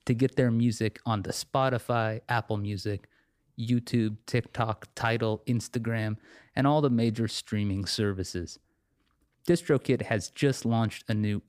to get their music on the Spotify, Apple Music, YouTube, TikTok, Tidal, Instagram, and all the major streaming services. DistroKid has just launched a new